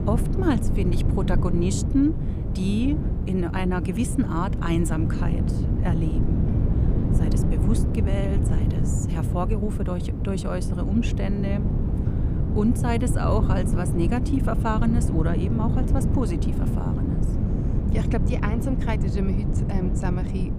oftmals, finde ich, Protagonisten, die in einer gewissen Art Einsamkeit erleben. Mhm sei es bewusst gewählt, sei es hervorgerufen durch, durch äußere Umstände und sei es auch als was negativ erfahrenes oder eben auch als was positiv erfahrenes. Ja, ich glaube, die Einsamkeit, die du heute ähm, zusammen ein